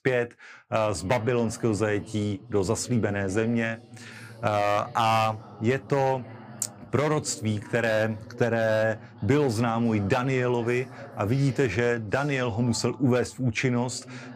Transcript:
z babylonského zajetí do zaslíbené země. A je to proroctví, které, které bylo známo i Danielovi. A vidíte, že Daniel ho musel uvést v účinnost